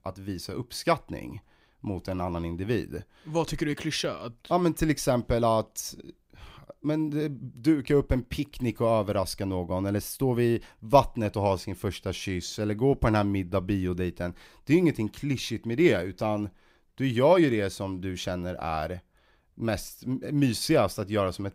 att visa uppskattning mot en annan individ. Vad tycker du är klyschat? Ja men till exempel att men duka upp en picknick och överraska någon eller står vi vattnet och ha sin första kyss eller gå på den här middag, biodejten. Det är ju ingenting klyschigt med det utan du gör ju det som du känner är mest mysigast att göra som